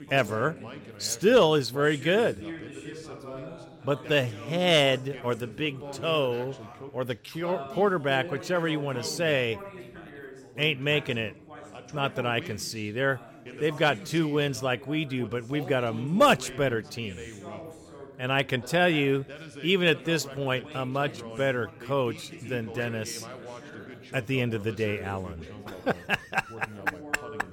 ever. Still is very good. But the head or the big toe or the quarterback, whichever you want to say, ain't making it. Not that I can see. They're, they've got two wins like we do, but we've got a much better team. And I can tell you. Even at this point, a much better coach than Dennis at the end of the day, Allen.